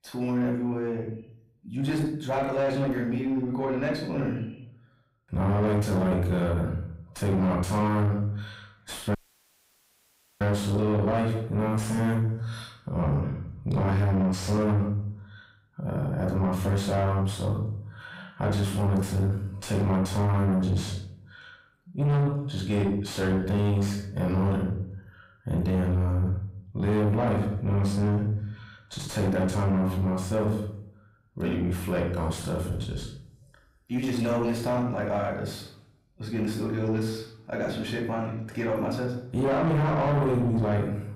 touring everywhere. You just drop the last one. You're immediately recording the next one, or? No, I like to like. uh Take my time, experience a little life. You know what I'm saying. Um, you know I have my son uh, after my first album, so I just wanted to take my time and just, you know, just get certain things in order, and then uh, live life. You know what I'm saying. Just take that time out for myself, really reflect on stuff, and just. You just know when it's time. Like, all right, let's let's get in the studio. Let's. I got some shit finally to get off my chest. Yeah, I mean, I always be like,